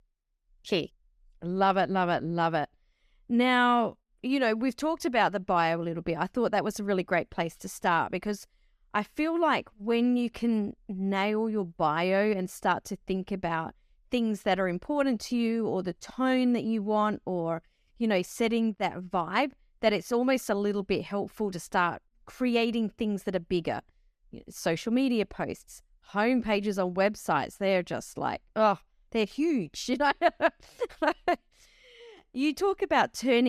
Key. Love it, love it, love it. Now, you know, we've talked about the bio a little bit. I thought that was a really great place to start because I feel like when you can nail your bio and start to think about things that are important to you or the tone that you want or, you know, setting that vibe, that it's almost a little bit helpful to start creating things that are bigger. Social media posts, home pages on websites, they're just like, oh, they're huge. You, know? you talk about